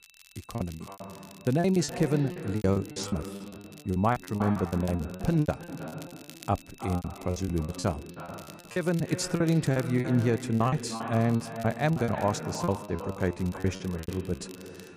economy. The name is Kevin Leo Smith. You might remember the name Pinda up in KwaZulu Natal. Kevin, it's thrilling to have you in here tonight, and I am going to ask the self deprecating question a little bit